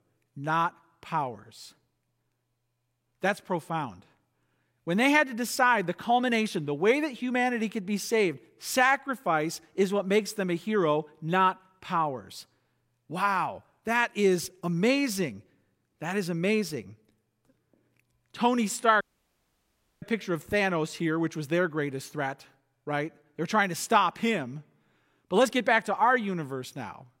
not powers. That's profound. When they had to decide the culmination, the way that humanity could be saved, sacrifice is what makes them a hero, not powers. Wow, that is amazing. That is amazing. Tony Stark a picture of Thanos here, which was their greatest threat right they're trying to stop him but let's get back to our universe now